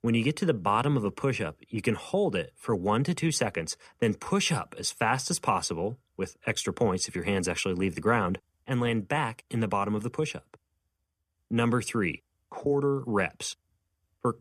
when you get to the bottom of a push up, you can hold it for one to two seconds, then push up as fast as possible with extra points if your hands actually leave the ground, and land back in the bottom of the push up. Number three, quarter reps. For